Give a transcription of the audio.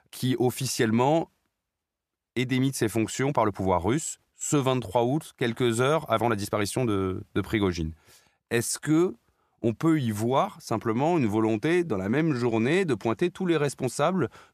qui officiellement est démis de ses fonctions par le pouvoir russe ce 23 août, quelques heures avant la disparition de, de Prigogine. Est-ce que on peut y voir simplement une volonté, dans la même journée, de pointer tous les responsables